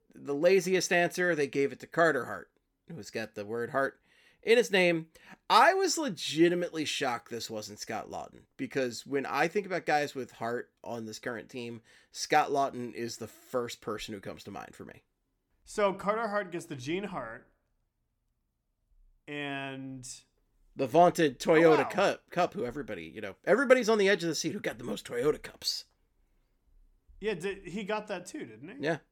the laziest answer, they gave it to Carter Hart, who's got the word heart. In his name, I was legitimately shocked this wasn't Scott Lawton because when I think about guys with heart on this current team, Scott Lawton is the first person who comes to mind for me. So, Carter Hart gets the Gene Hart and the vaunted Toyota oh, wow. cup, cup, who everybody, you know, everybody's on the edge of the seat who got the most Toyota Cups. Yeah, did, he got that too, didn't he? Yeah.